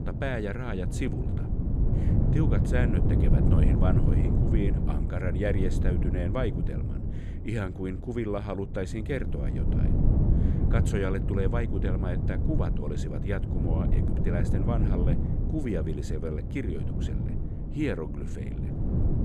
pää ja raajat sivulta. Tiukat säännöt tekevät noihin vanhoihin kuviin ankaran järjestäytyneen vaikutelman, ihan kuin kuvilla haluttaisiin kertoa jotain. Katsojalle tulee vaikutelma, että kuvat olisivat jatkumoa egyptiläisten vanhalle kuvia kirjoitukselle, hieroglyfeille.